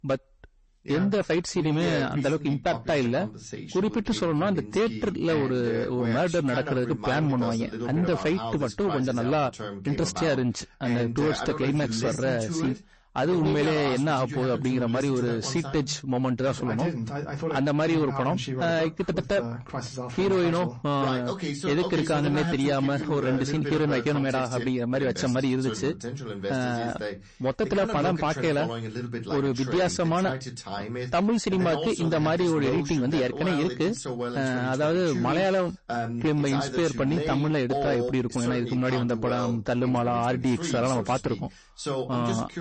but எந்த fight சீனுமே அந்தளவுக்கு இம்பேக்டாக இல்லை குறிப்பிட்டு சொல்லணும் அந்த தேட்டரில் ஒரு ஒரு மேர்டர் நடக்கிறதுக்கு பிளான் பண்ணுவாங்க அந்த ஃபைட்டு மட்டும் கொஞ்சம் நல்லா இன்ட்ரெஸ்டியாக இருந்துச்சு அந்த டுவர்ட்ஸ் த கிளைமேக்ஸ் வர்ற சீன் அது உண்மையிலே என்ன ஆகப்போகுது அப்படிங்கிற மாதிரி ஒரு சீட்டேஜ் மூமெண்ட்டு தான் சொல்லணும் அந்த மாதிரி ஒரு படம் கிட்டத்தட்ட ஹீரோயினோ எதுக்கு இருக்காங்கன்னே தெரியாமல் ஒரு ரெண்டு சீன் ஹீரோயின் வைக்கணும் மேடா அப்படிங்கிற மாதிரி வச்ச மாதிரி இருந்துச்சு மொத்தத்தில் படம் பார்க்கல ஒரு வித்தியாசமான தமிழ் சினிமாவுக்கு இந்த மாதிரி ஒரு எடிட்டிங் வந்து ஏற்கனவே இருக்குது அதாவது மலையாளம் ஃபிலிமை இன்ஸ்பயர் பண்ணி தமிழில் எடுத்தால் எப்படி இருக்கும் ஏன்னா இதுக்கு முன்னாடி வந்த படம் தள்ளுமாலா ஆர்டிஎக்ஸ் அதெல்லாம் நம்ம பார்த்துருக்கோம்